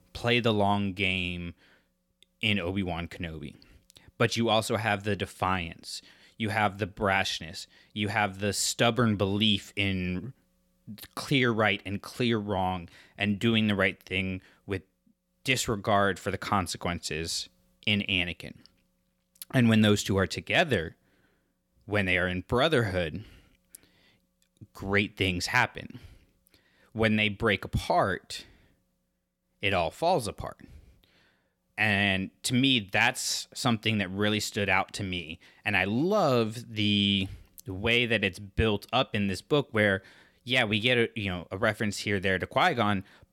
play the long game in Obi Wan Kenobi. But you also have the defiance, you have the brashness, you have the stubborn belief in. Clear right and clear wrong, and doing the right thing with disregard for the consequences in Anakin. And when those two are together, when they are in brotherhood, great things happen. When they break apart, it all falls apart. And to me, that's something that really stood out to me. And I love the, the way that it's built up in this book where. Yeah, we get a you know, a reference here there to Qui-Gon,